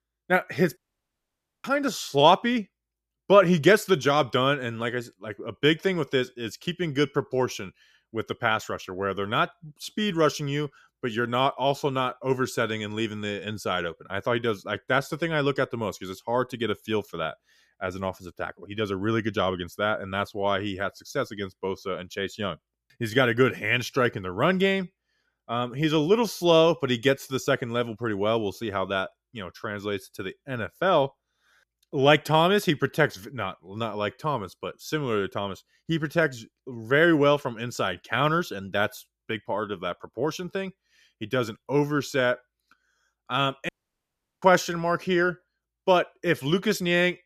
Now his kind of sloppy, but he gets the job done. And like I like a big thing with this is keeping good proportion with the pass rusher, where they're not speed rushing you but you're not also not oversetting and leaving the inside open i thought he does like that's the thing i look at the most because it's hard to get a feel for that as an offensive tackle he does a really good job against that and that's why he had success against bosa and chase young he's got a good hand strike in the run game um, he's a little slow but he gets to the second level pretty well we'll see how that you know translates to the nfl like thomas he protects not, not like thomas but similar to thomas he protects very well from inside counters and that's a big part of that proportion thing he doesn't overset. Um, injuries question mark here, but if Lucas Niang